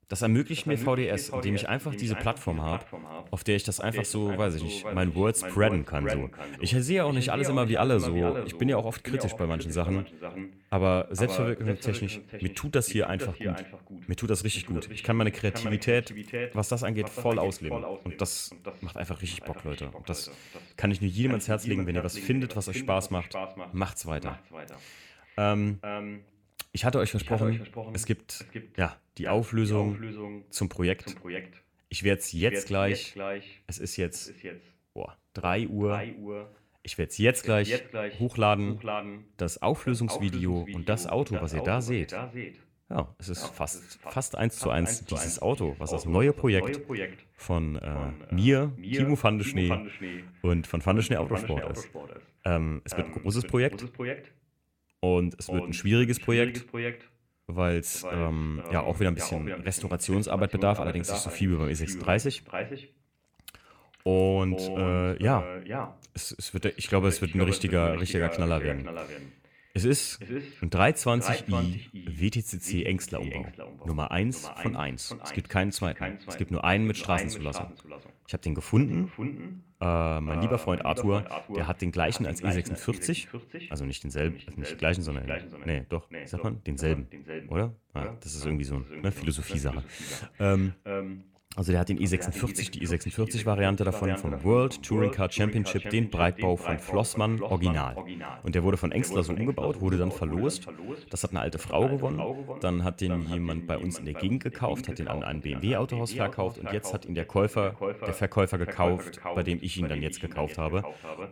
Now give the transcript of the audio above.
das ermöglicht mir VDS, indem ich einfach diese Plattform habe, auf der ich das einfach so, weiß ich nicht, mein Word spreaden kann. so Ich sehe ja auch nicht alles immer wie alle so. Ich bin ja auch oft kritisch bei manchen Sachen. Aber selbstverwirklichungstechnisch, mir tut das hier einfach gut. Mir tut das richtig gut. Ich kann meine Kreativität, was das angeht, voll ausleben. Und das macht einfach richtig Bock, Leute. Und das kann ich nur jedem ans Herz legen, wenn ihr was findet, was euch Spaß macht, macht's weiter. Ähm, ich hatte euch versprochen, es gibt ja die Auflösung zum Projekt. Ich werde es jetzt gleich. Es ist jetzt 3 oh, Uhr. Ich werde es jetzt gleich hochladen das Auflösungsvideo und das Auto, was ihr da seht. Ja, es ist fast fast eins zu eins dieses Auto, was das neue Projekt von äh, mir, Timo van de Schnee. Und von Funnish Autosport ist. Ähm, es wird ein großes Projekt und es wird ein schwieriges Projekt, weil es ähm, ja auch wieder ein bisschen Restaurationsarbeit bedarf, allerdings nicht so viel wie beim E36. Und äh, ja, es, es wird, ich glaube, es wird ein richtiger, richtiger Knaller werden. Es ist ein 320i WTCC WTCC-Ängstler-Umbau. Nummer 1 von 1. Es gibt keinen zweiten. Es gibt nur einen mit Straßenzulassung. Ich habe den gefunden. Uh, mein lieber Freund Arthur, der hat den gleichen als E46, also nicht denselben, also nicht den gleichen, sondern nee, doch, ich sag man, denselben, oder? Ah, das ist irgendwie so eine Philosophie-Sache. Um, also der hat den E46, die E46-Variante davon vom World Touring Car Championship, den Breitbau von Flossmann Original. Und der wurde von Engstler so umgebaut, wurde dann verlost. Das hat eine alte Frau gewonnen. Dann hat den jemand bei uns in der Gegend gekauft, hat den an ein BMW-Autohaus verkauft und jetzt hat ihn der Käufer der Verkäufer gekauft, bei dem ich ihn dann jetzt gekauft habe.